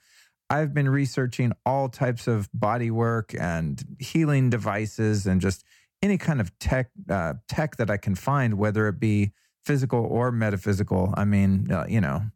I've been researching all types of body work and healing devices, and just any kind of tech uh, tech that I can find, whether it be physical or metaphysical. I mean, uh, you know,